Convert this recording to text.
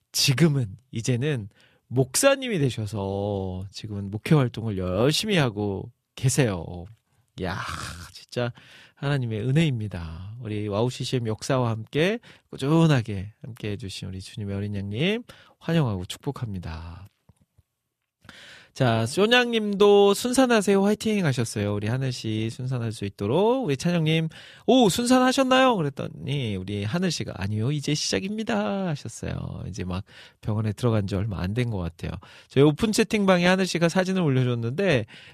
지금은, 이제는 목사님이 되셔서 지금은 목회 활동을 열심히 하고 계세요. 야 진짜 하나님의 은혜입니다 우리 와우시시엠 역사와 함께 꾸준하게 함께해 주신 우리 주님의 어린 양님 환영하고 축복합니다 자 쏘냥님도 순산하세요 화이팅 하셨어요 우리 하늘씨 순산할 수 있도록 우리 찬영님 오 순산하셨나요? 그랬더니 우리 하늘씨가 아니요 이제 시작입니다 하셨어요 이제 막 병원에 들어간 지 얼마 안된것 같아요 저희 오픈 채팅방에 하늘씨가 사진을 올려줬는데